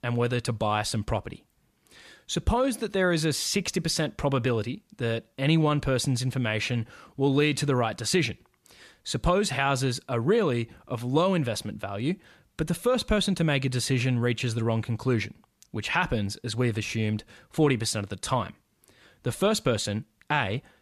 and whether to buy some property. Suppose that there is a 60% probability that any one person's information will lead to the right decision. Suppose houses are really of low investment value but the first person to make a decision reaches the wrong conclusion which happens as we've assumed 40% of the time the first person a